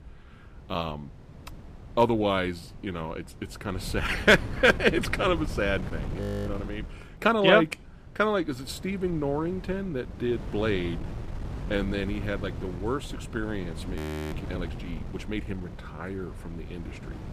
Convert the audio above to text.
um Otherwise, you know, it's it's kind of sad it's kind of a sad thing, you know what I mean? Kinda yep. like kind of like is it Stephen Norrington that did Blade and then he had like the worst experience making LXG, which made him retire from the industry.